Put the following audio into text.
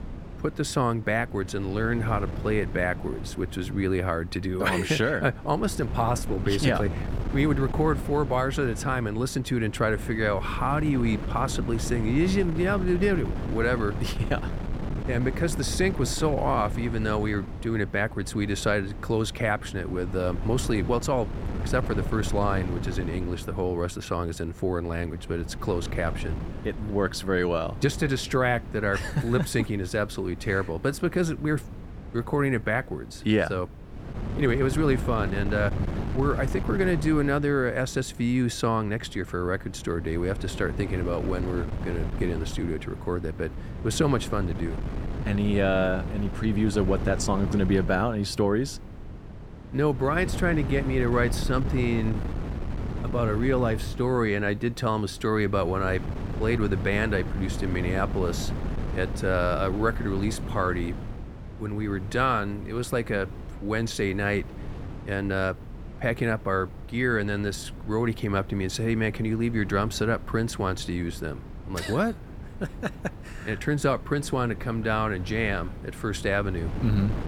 Put the song backwards and learn how to play it backwards, which was really hard to do. I'm sure. Almost impossible, basically. Yeah. We would record four bars at a time and listen to it and try to figure out how do we possibly sing whatever. Yeah. And because the sync was so off, even though we were doing it backwards, we decided to close caption it with uh, mostly, well, it's all. Except for the first line, which is in English, the whole rest of the song is in foreign language, but it's closed caption. It works very well. Just to distract that our lip syncing is absolutely terrible. But it's because we're recording it backwards. Yeah. So anyway, it was really fun. And uh, mm-hmm. we're, I think we're going to do another SSVU song next year for a record store day. We have to start thinking about when we're going to get in the studio to record that. But it was so much fun to do. Any uh, Any previews of what that song is going to be about? Any stories? No, Brian's trying to get me to write something about a real life story. And I did tell him a story about when I played with a band I produced in Minneapolis at uh, a record release party. When we were done, it was like a Wednesday night and uh, packing up our gear. And then this roadie came up to me and said, Hey, man, can you leave your drums set up? Prince wants to use them. I'm like, What? and it turns out Prince wanted to come down and jam at First Avenue. Mm-hmm.